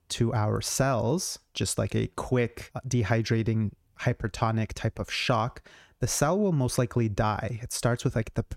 to our cells just like a quick dehydrating hypertonic type of shock the cell will most likely die it starts with like the